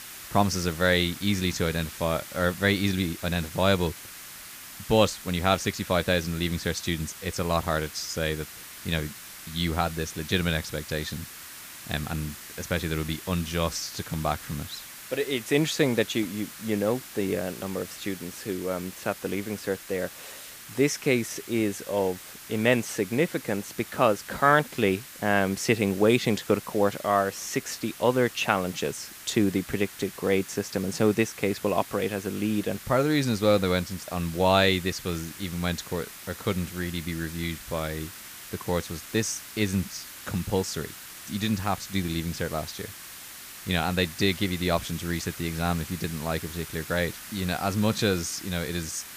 Promises are very easily to identify or very easily identifiable. But when you have sixty five thousand leaving school students, it's a lot harder to say that you know you had this legitimate expectation, um, and especially that it would be unjust to come back from it. But it's interesting that you you, you note the uh, number of students who um, sat the leaving cert there. This case is of immense significance because currently um, sitting waiting to go to court are sixty other challenges to the predicted grade system, and so this case will operate as a lead. And part of the reason as well they went into, on why this was even went to court or couldn't really be reviewed by the courts was this isn't compulsory. You didn't have to do the leaving cert last year. You know, and they did give you the option to reset the exam if you didn't like a particular grade. You know, as much as you know, it is